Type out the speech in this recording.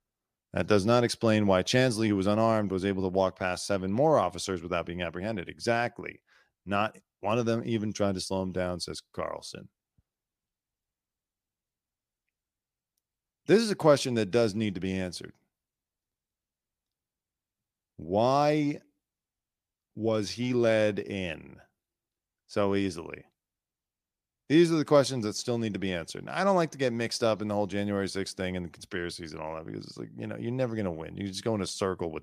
that does not explain why Chansley, who was unarmed, was able to walk past seven more officers without being apprehended. Exactly, not one of them even tried to slow him down, says Carlson. this is a question that does need to be answered why was he led in so easily these are the questions that still need to be answered now, i don't like to get mixed up in the whole january 6th thing and the conspiracies and all that because it's like you know you're never gonna win you're just going a circle